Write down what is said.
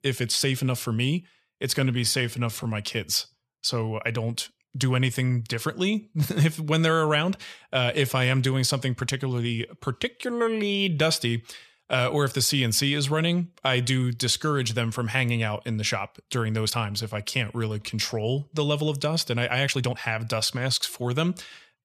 if it's safe enough for me, it's going to be safe enough for my kids, so I don't do anything differently if when they're around. Uh, if I am doing something particularly particularly dusty, uh, or if the CNC is running, I do discourage them from hanging out in the shop during those times. If I can't really control the level of dust, and I, I actually don't have dust masks for them